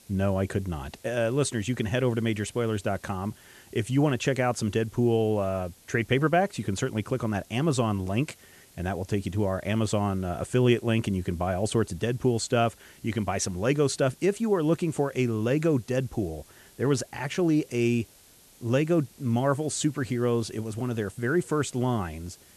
No, I could not. Uh, listeners, you can head over to majorspoilers.com. If you want to check out some Deadpool uh, trade paperbacks, you can certainly click on that Amazon link, and that will take you to our Amazon uh, affiliate link, and you can buy all sorts of Deadpool stuff. You can buy some Lego stuff. If you are looking for a Lego Deadpool, there was actually a Lego Marvel Superheroes. It was one of their very first lines